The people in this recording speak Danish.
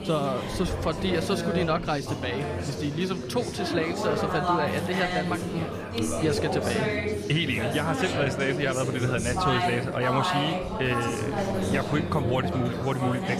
Så, så fordi så skulle de nok rejse tilbage, hvis de ligesom tog til slagelse, og så fandt ud af, at det her Danmark, mm, jeg skal tilbage. Helt enig. Okay. Jeg har selv været i Slagelse. Jeg har været på det, der hedder NATO i Slagelse. Og jeg må sige, at øh, jeg kunne ikke komme hurtigst muligt, hurtig muligt væk